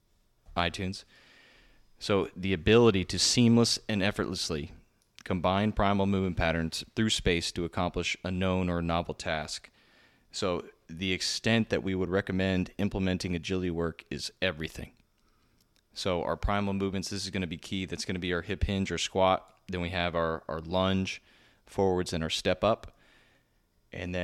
iTunes. So the ability to seamlessly and effortlessly. Combine primal movement patterns through space to accomplish a known or novel task. So, the extent that we would recommend implementing agility work is everything. So, our primal movements this is going to be key that's going to be our hip hinge or squat. Then, we have our, our lunge forwards and our step up. And